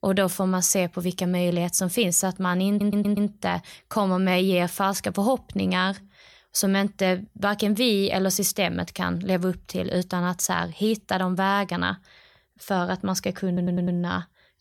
och då får man se på vilka möjligheter som finns så att man inte kommer med, att ge falska förhoppningar som inte varken vi eller systemet kan leva upp till utan att så här, hitta de vägarna. För att man ska kunna